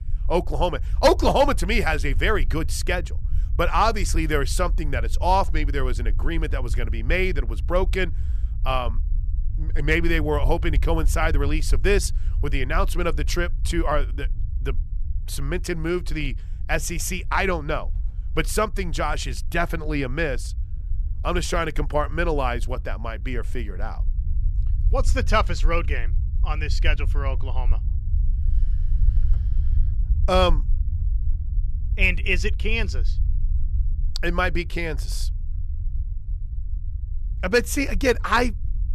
Oklahoma, Oklahoma to me has a very good schedule, but obviously there is something that is off. Maybe there was an agreement that was going to be made that it was broken. Um, Maybe they were hoping to coincide the release of this with the announcement of the trip to our the, the cemented move to the SEC. I don't know, but something Josh is definitely amiss. I'm just trying to compartmentalize what that might be or figure it out. What's the toughest road game on this schedule for Oklahoma? Um, and is it Kansas? It might be Kansas. But see, again, I.